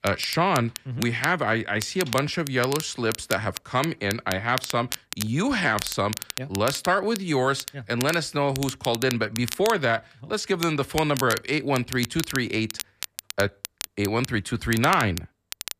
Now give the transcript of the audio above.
Uh, Sean, mm-hmm. we have, I, I see a bunch of yellow slips that have come in. I have some. You have some. Yeah. Let's start with yours yeah. and let us know who's called in. But before that, let's give them the phone number of 813-238-813-239. Uh,